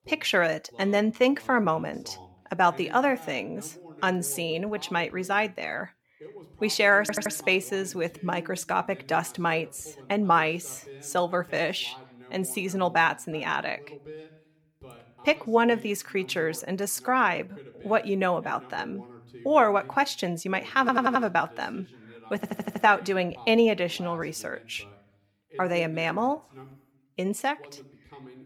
Picture it and then think for a moment about the other things unseen which might reside there. We share our spaces with microscopic dust mites and mice, silverfish, and seasonal bats in the attic. Pick one of these creatures and describe what you know about them or what questions you might have about them without doing any additional research. Are they a mammal? Insect?